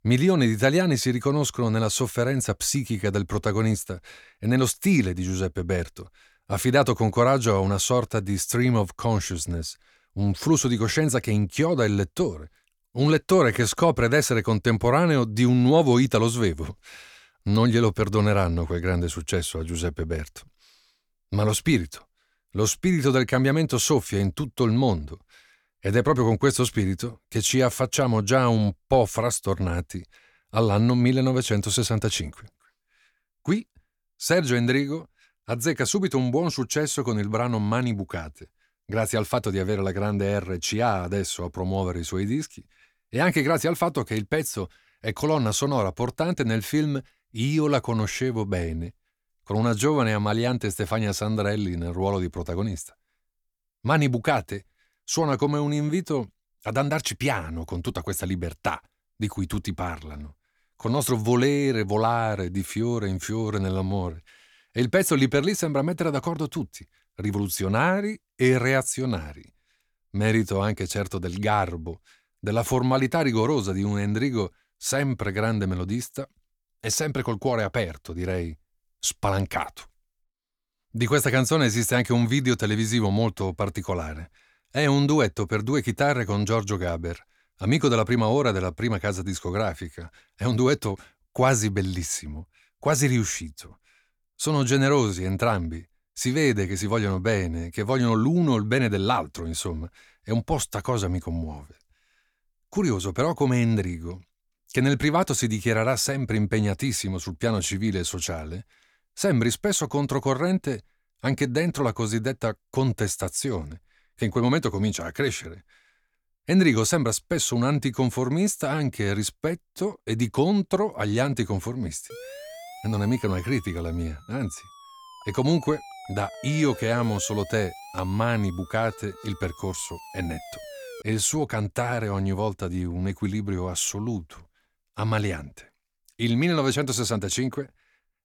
Milioni di italiani si riconoscono nella sofferenza psichica del protagonista e nello stile di Giuseppe Berto, affidato con coraggio a una sorta di stream of consciousness, un flusso di coscienza che inchioda il lettore, un lettore che scopre d'essere essere contemporaneo di un nuovo Italo Svevo. Non glielo perdoneranno quel grande successo a Giuseppe Berto, ma lo spirito, lo spirito del cambiamento soffia in tutto il mondo ed è proprio con questo spirito che ci affacciamo già un po' frastornati all'anno 1965. Qui Sergio Endrigo azzecca subito un buon successo con il brano Mani Bucate, grazie al fatto di avere la grande RCA adesso a promuovere i suoi dischi e anche grazie al fatto che il pezzo è colonna sonora portante nel film Io la conoscevo bene una giovane e amaliante Stefania Sandrelli nel ruolo di protagonista mani bucate suona come un invito ad andarci piano con tutta questa libertà di cui tutti parlano col nostro volere volare di fiore in fiore nell'amore e il pezzo lì per lì sembra mettere d'accordo tutti rivoluzionari e reazionari merito anche certo del garbo della formalità rigorosa di un Endrigo sempre grande melodista e sempre col cuore aperto direi Spalancato. Di questa canzone esiste anche un video televisivo molto particolare. È un duetto per due chitarre con Giorgio Gaber, amico della prima ora della prima casa discografica. È un duetto quasi bellissimo, quasi riuscito. Sono generosi entrambi. Si vede che si vogliono bene, che vogliono l'uno il bene dell'altro, insomma. è un po' sta cosa mi commuove. Curioso però come Endrigo, che nel privato si dichiarerà sempre impegnatissimo sul piano civile e sociale, Sembri spesso controcorrente anche dentro la cosiddetta contestazione, che in quel momento comincia a crescere. Enrico sembra spesso un anticonformista anche rispetto e di contro agli anticonformisti. E non è mica una critica la mia, anzi. E comunque, da io che amo solo te a mani bucate, il percorso è netto. E il suo cantare ogni volta di un equilibrio assoluto, ammaliante. Il 1965...